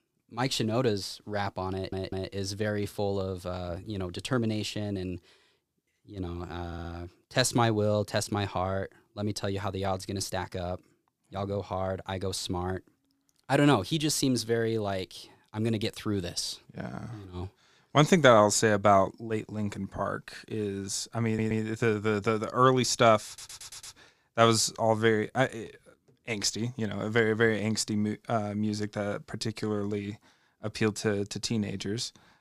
mike shinoda's rap on it is very full of uh, you know determination and you know uh, test my will test my heart let me tell you how the odds gonna stack up y'all go hard i go smart i don't know he just seems very like I'm gonna get through this. Yeah, you know? one thing that I'll say about late Lincoln Park is, I mean, the the, the, the early stuff that was all very uh, angsty, you know, a very very angsty mu- uh, music that particularly appealed to, to teenagers.